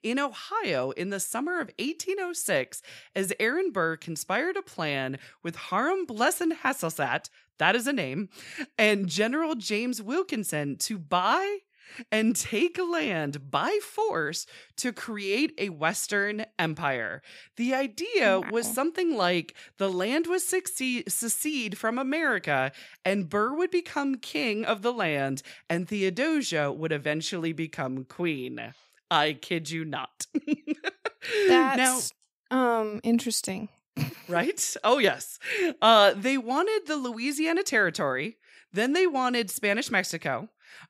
in Ohio in the summer of 1806 as Aaron Burr conspired a plan. With Harem Blessen Hasselsat, that is a name, and General James Wilkinson to buy and take land by force to create a Western Empire. The idea oh was something like the land was sec- secede from America, and Burr would become king of the land, and Theodosia would eventually become queen. I kid you not. That's now- um interesting. Right? Oh, yes. Uh, they wanted the Louisiana Territory. Then they wanted Spanish Mexico.